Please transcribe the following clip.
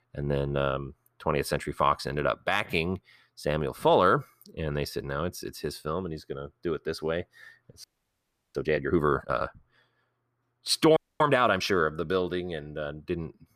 And then um, 20th Century Fox ended up backing Samuel Fuller, and they said, "No, it's it's his film, and he's going to do it this way." And so, J. Edgar Hoover uh, stormed out, I'm sure, of the building and uh, didn't